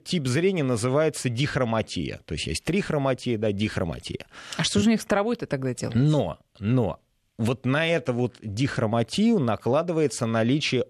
тип зрения называется дихроматия. То есть есть трихроматия, да, дихроматия. А что же у них с травой-то тогда делать? Но, но вот на эту вот дихроматию накладывается наличие